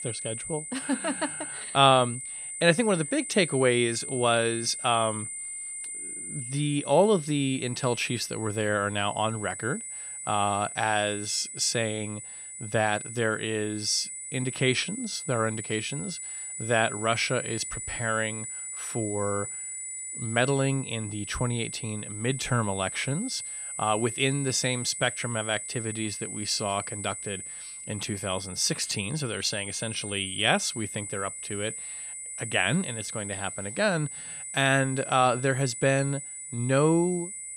their schedule? um, and I think one of the big takeaways was. Um, the all of the Intel Chiefs that were there are now on record uh, as saying that there is indications, there are indications that Russia is preparing for meddling in the 2018 midterm elections uh, within the same spectrum of activities that we saw conducted in 2016. So they're saying essentially yes, we think they're up to it. Again, and it's going to happen again. And uh, there has been no